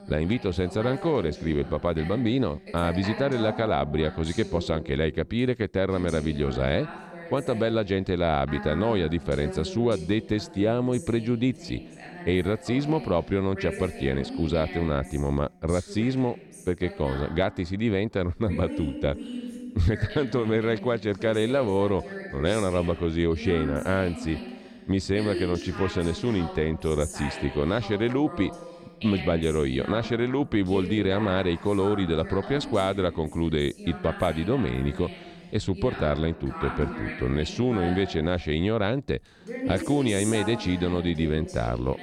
La invito senza rancore, scrive il papà del bambino, a visitare la Calabria così che possa anche lei capire che terra meravigliosa è, quanta bella gente la abita. Noi, a differenza sua, detestiamo i pregiudizi. E il razzismo proprio non ci appartiene. Scusate un attimo, ma razzismo per che cosa? Gatti si diventano una battuta. E tanto verrai qua a cercare il lavoro, non è una roba così oscena, anzi, mi sembra che non ci fosse nessun intento razzistico. Nascere lupi, mi sbaglierò io. Nascere lupi vuol dire amare i colori della propria squadra, conclude il papà di Domenico, e supportarla in tutto e per tutto. Nessuno invece nasce ignorante. Alcuni, ahimè, decidono di diventarlo.